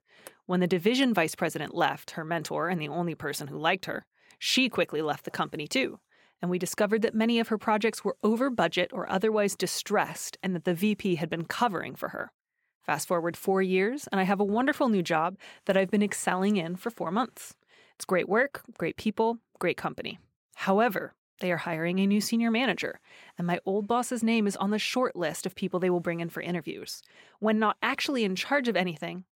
When the division vice president left, her mentor and the only person who liked her, she quickly left the company too. And we discovered that many of her projects were over budget or otherwise distressed, and that the VP had been covering for her. Fast forward four years, and I have a wonderful new job that I've been excelling in for four months. It's great work, great people. Great company. However, they are hiring a new senior manager, and my old boss's name is on the short list of people they will bring in for interviews. When not actually in charge of anything,